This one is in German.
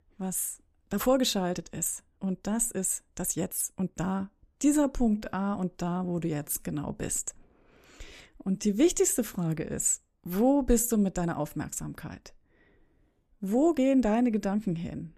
was davor geschaltet ist und das ist das jetzt und da, dieser Punkt A und da, wo du jetzt genau bist. Und die wichtigste Frage ist, wo bist du mit deiner Aufmerksamkeit? Wo gehen deine Gedanken hin?